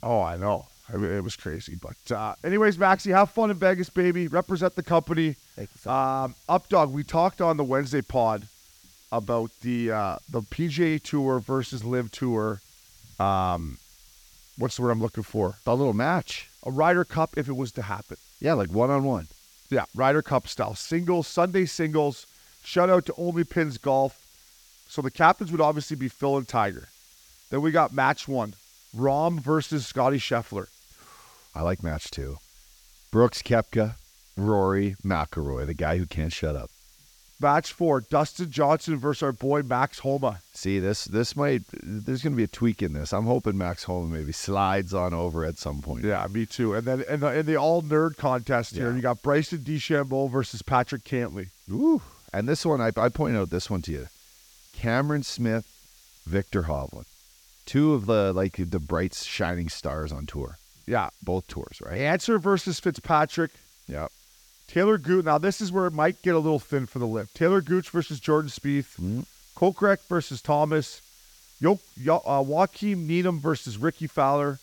Oh, I know. I mean, it was crazy. But uh, anyways, Maxie, have fun in Vegas, baby. Represent the company. Thank you. Son. Um, updog, we talked on the Wednesday pod about the uh the PGA tour versus live tour. Um what's the word I'm looking for? The little match. A Ryder cup, if it was to happen. Yeah, like one on one. Yeah, Ryder Cup style. Singles, Sunday singles, shout out to Only Pins Golf. So the captains would obviously be Phil and Tiger. Then we got match one, Rom versus Scotty Scheffler. I like match two. Brooks Kepka, Rory McIlroy, the guy who can't shut up. Match four: Dustin Johnson versus our boy Max Homa. See this, this might there's going to be a tweak in this. I'm hoping Max Homa maybe slides on over at some point. Yeah, me too. And then in and the, and the all nerd contest here, yeah. you got Bryson DeChambeau versus Patrick Cantley. Ooh, and this one, I I point out this one to you: Cameron Smith, Victor Hovland, two of the like the brights, shining stars on tour. Yeah, both tours. Right? Answer versus Fitzpatrick. Yep. Taylor Gooch, now this is where it might get a little thin for the lift. Taylor Gooch versus Jordan Spieth. Mm-hmm. Kokrek versus Thomas. Jo- jo- uh, Joaquin Needham versus Ricky Fowler.